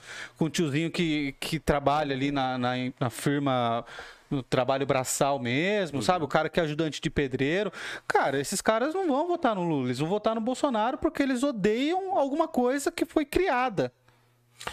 com um tiozinho que, que trabalha ali na, na, na firma, no trabalho braçal mesmo, sabe, o cara que é ajudante de pedreiro, cara, esses caras não vão votar no Lula, eles vão votar no Bolsonaro porque eles odeiam alguma coisa que foi criada.